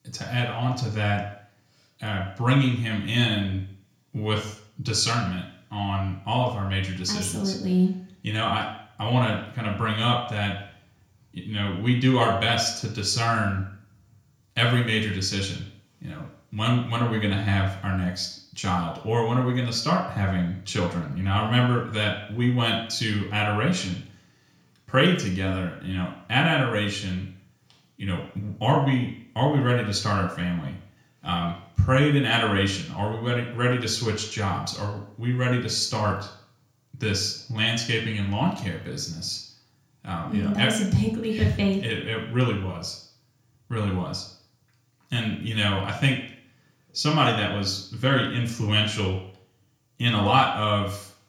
to add on to that uh, bringing him in with discernment on all of our major decisions absolutely you know i, I want to kind of bring up that you know we do our best to discern every major decision you know when when are we going to have our next child or when are we going to start having children you know i remember that we went to adoration prayed together you know at adoration you know, are we are we ready to start our family? Um, prayed in adoration. Are we ready ready to switch jobs? Are we ready to start this landscaping and lawn care business? Um, mm, you know, that was a big leap of faith. It, it really was, really was. And you know, I think somebody that was very influential in a lot of